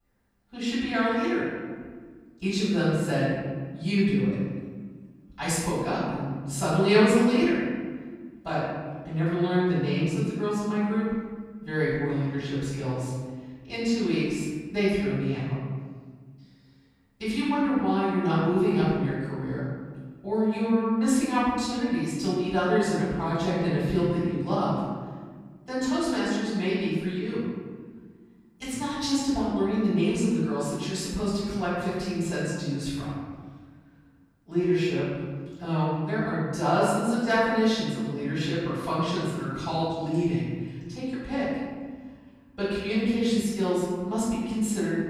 who should be our leader each of them said you do it i spoke up and suddenly i was a leader but I never learned the names of the girls in my group. Very poor leadership skills. In two weeks, they threw me out. If you wonder why you're not moving up in your career, or you're missing opportunities to lead others in a project in a field that you love, then Toastmasters may be for you. It's not just about learning the names of the girls that you're supposed to collect 15 cents dues from. Leadership. Oh, there are dozens of definitions of leadership or functions that are called leading. Take your pick. But communication skills must be considered